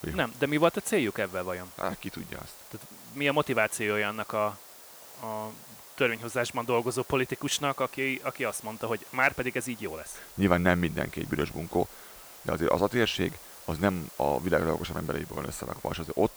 Hogy nem, de mi volt a céljuk ebben vajon? Á, ki tudja azt? Tehát Mi a motivációja annak a, a törvényhozásban dolgozó politikusnak, aki, aki azt mondta, hogy már pedig ez így jó lesz? Nyilván nem mindenki egy büdös bunkó, de azért az a térség, az nem a világra lakosabb van összenek Ott